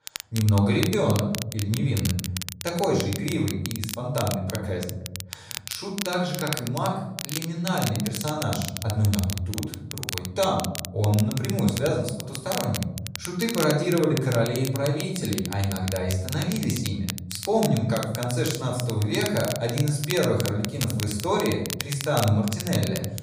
Немного ребенок или невинный. Такой же игривый и спонтанный проказник. Шут так же, как и маг, лиминальный персонаж. Одной ногой тут, другой там он напрямую связан с потусторонним. Шуты пародировали королей и правителей, а иногда и становились ими. Вспомним, как в конце 16 века один из первых орликинов в истории, Тристана Мартинелли,